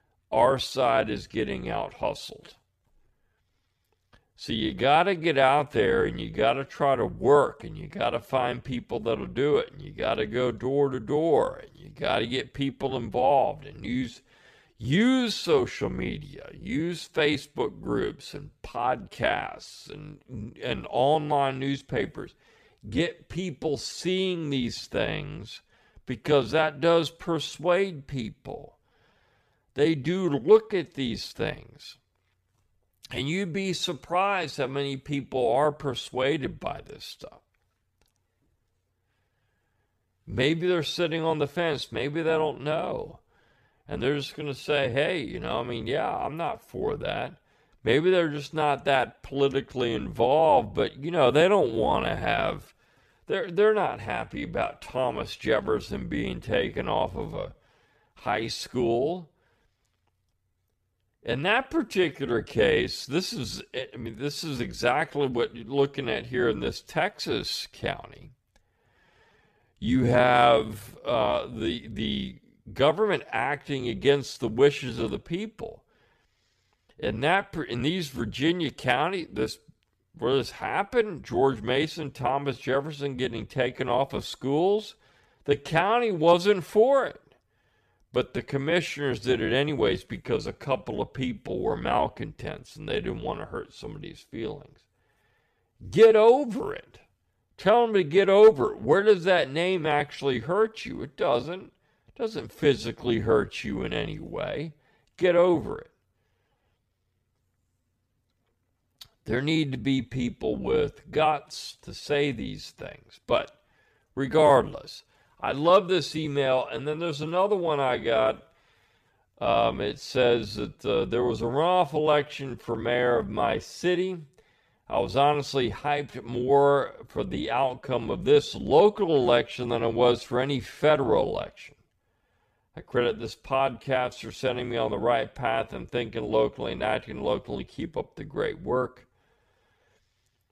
our side is getting out hustled. So you got to get out there and you got to try to work and you got to find people that'll do it and you got to go door to door and you got to get people involved and use, use social media, use Facebook groups and podcasts and, and online newspapers. Get people seeing these things because that does persuade people. They do look at these things. And you'd be surprised how many people are persuaded by this stuff. Maybe they're sitting on the fence, maybe they don't know. And they're just gonna say, hey, you know, I mean, yeah, I'm not for that. Maybe they're just not that politically involved, but you know, they don't want to have they're, they're not happy about Thomas Jefferson being taken off of a high school. In that particular case, this is I mean, this is exactly what you're looking at here in this Texas county. You have uh, the, the government acting against the wishes of the people in that in these virginia county this where this happened george mason thomas jefferson getting taken off of schools the county wasn't for it but the commissioners did it anyways because a couple of people were malcontents and they didn't want to hurt somebody's feelings get over it tell them to get over it where does that name actually hurt you it doesn't it doesn't physically hurt you in any way get over it there need to be people with guts to say these things but regardless i love this email and then there's another one i got um, it says that uh, there was a runoff election for mayor of my city. I was honestly hyped more for the outcome of this local election than I was for any federal election. I credit this podcast for sending me on the right path and thinking locally and acting locally. Keep up the great work.